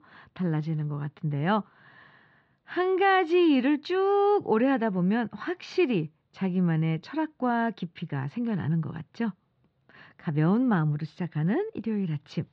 달라지는 것 같은데요. 한 가지 일을 쭉 오래 하다 보면 확실히 자기만의 철학과 깊이가 생겨나는 것 같죠? 가벼운 마음으로 시작하는 일요일 아침.